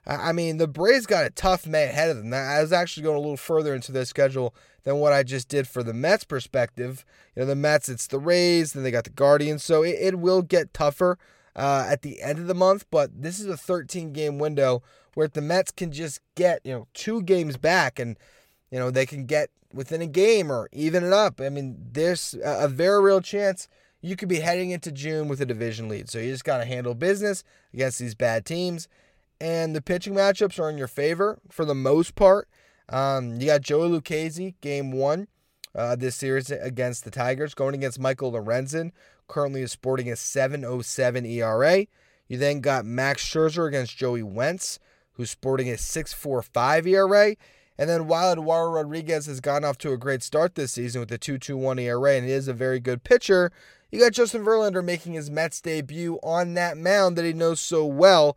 I mean, the Braves got a tough May ahead of them. I was actually going a little further into their schedule than what I just did for the Mets perspective. You know, the Mets, it's the Rays, then they got the Guardians. So it, it will get tougher uh, at the end of the month. But this is a 13 game window where the Mets can just get, you know, two games back and, you know, they can get within a game or even it up. I mean, there's a very real chance you could be heading into June with a division lead. So you just got to handle business against these bad teams. And the pitching matchups are in your favor for the most part. Um, you got Joey Lucchese game one uh, this series against the Tigers, going against Michael Lorenzen, currently is sporting a seven o seven ERA. You then got Max Scherzer against Joey Wentz, who's sporting a six four five ERA. And then Wildwaro Rodriguez has gone off to a great start this season with a two two one ERA, and he is a very good pitcher. You got Justin Verlander making his Mets debut on that mound that he knows so well,